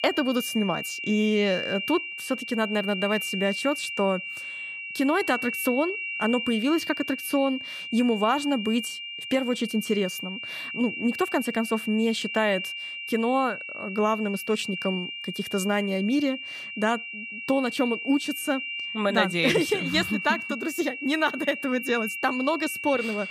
это будут снимать. И тут все-таки надо, наверное, отдавать себе отчет, что кино это аттракцион, оно появилось как аттракцион, ему важно быть в первую очередь интересным. Ну, никто, в конце концов, не считает кино главным источником каких-то знаний о мире, да, то, на чем он учится. Мы да. надеемся. Если так, то, друзья, не надо этого делать. Там много спорного.